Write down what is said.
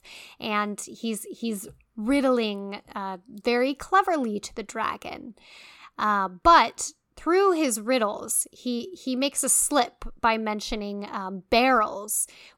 and he's he's riddling uh very cleverly to the dragon, uh, but. Through his riddles, he, he makes a slip by mentioning um, barrels,